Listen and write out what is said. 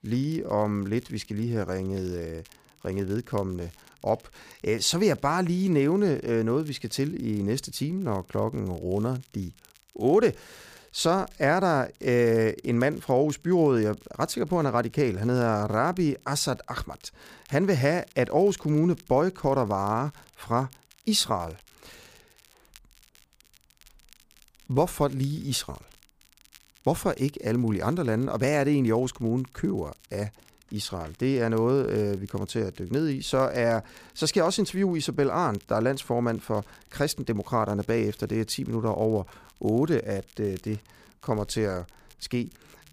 lige om lidt. Vi skal lige have ringet, ringet vedkommende op. Så vil jeg bare lige nævne noget, vi skal til i næste time, når klokken runder de. 8. Så er der øh, en mand fra Aarhus byråd. Jeg er ret sikker på, at han er radikal. Han hedder Rabi Assad Ahmad. Han vil have, at Aarhus kommune boykotter varer fra Israel. Hvorfor lige Israel? Hvorfor ikke alle mulige andre lande? Og hvad er det egentlig, Aarhus kommune køber af? Israel. Det er noget, vi kommer til at dykke ned i. Så, er, så skal jeg også interviewe Isabel Arndt, der er landsformand for Kristendemokraterne bagefter. Det er 10 minutter over 8, at det kommer til at ske.